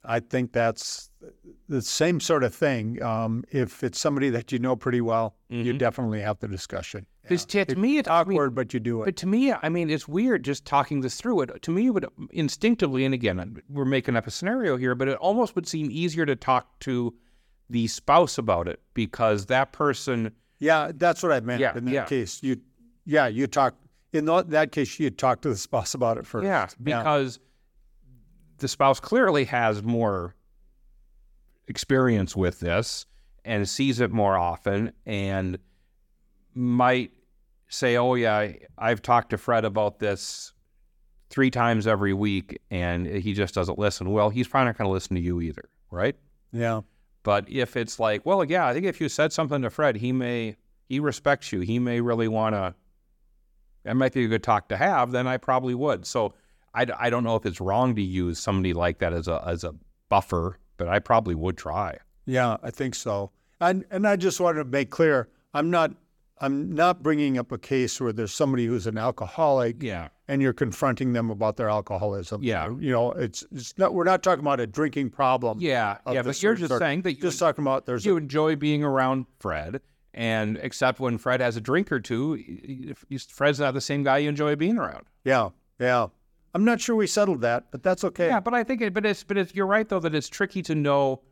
I think that's the same sort of thing. Um, if it's somebody that you know pretty well, mm-hmm. you definitely have the discussion. Yeah. To, to it, me, it's awkward, me, but you do it. But to me, I mean, it's weird just talking this through. It to me it would instinctively, and again, we're making up a scenario here, but it almost would seem easier to talk to. The spouse about it because that person. Yeah, that's what I meant yeah, in that yeah. case. You, yeah, you talk. You know, in that case, you talk to the spouse about it first. Yeah, because yeah. the spouse clearly has more experience with this and sees it more often and might say, oh, yeah, I, I've talked to Fred about this three times every week and he just doesn't listen. Well, he's probably not going to listen to you either, right? Yeah but if it's like well yeah i think if you said something to fred he may he respects you he may really want to that might be a good talk to have then i probably would so I, I don't know if it's wrong to use somebody like that as a as a buffer but i probably would try yeah i think so and and i just wanted to make clear i'm not I'm not bringing up a case where there's somebody who's an alcoholic, yeah. and you're confronting them about their alcoholism, yeah. You know, it's it's not. We're not talking about a drinking problem, yeah, yeah but you're just of, saying that you just en- talking about there's you a- enjoy being around Fred, and except when Fred has a drink or two, you, Fred's not the same guy you enjoy being around. Yeah, yeah. I'm not sure we settled that, but that's okay. Yeah, but I think it. But it's but it's you're right though that it's tricky to know.